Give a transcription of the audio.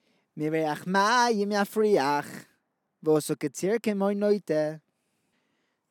mi ve achma yim yafriach ve oso ketzir kim oy the